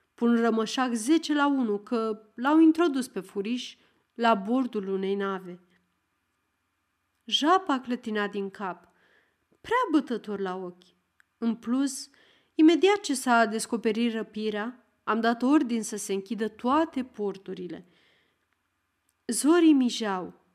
Pun rămășac 10 la 1 că l-au introdus pe furiș la bordul unei nave japa clătina din cap, prea bătător la ochi. În plus, imediat ce s-a descoperit răpirea, am dat ordin să se închidă toate porturile. Zorii mijau